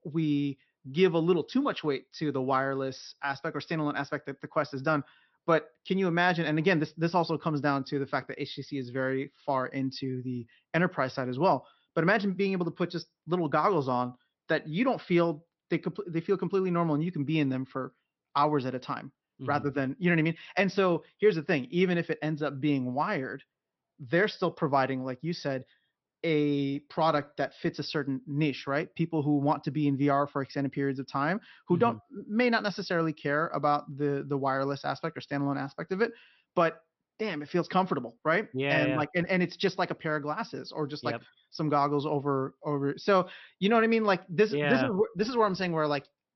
we give a little too much weight to the wireless aspect or standalone aspect that the quest has done. But can you imagine? And again, this this also comes down to the fact that HTC is very far into the enterprise side as well. But imagine being able to put just little goggles on that you don't feel they comp- they feel completely normal, and you can be in them for hours at a time, mm-hmm. rather than you know what I mean. And so here's the thing: even if it ends up being wired, they're still providing, like you said, a product that fits a certain niche, right? People who want to be in VR for extended periods of time who mm-hmm. don't may not necessarily care about the the wireless aspect or standalone aspect of it, but damn it feels comfortable right yeah and yeah. like and, and it's just like a pair of glasses or just like yep. some goggles over over so you know what i mean like this yeah. this is, this is where i'm saying where like